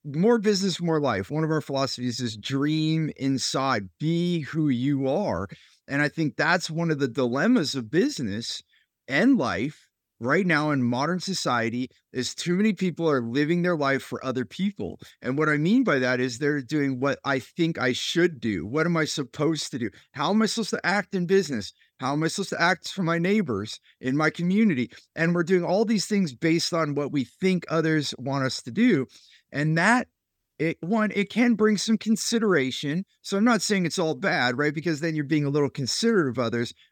more business, more life. One of our philosophies is dream inside, be who you are, and I think that's one of the dilemmas of business and life right now in modern society is too many people are living their life for other people and what i mean by that is they're doing what i think i should do what am i supposed to do how am i supposed to act in business how am i supposed to act for my neighbors in my community and we're doing all these things based on what we think others want us to do and that it one it can bring some consideration so i'm not saying it's all bad right because then you're being a little considerate of others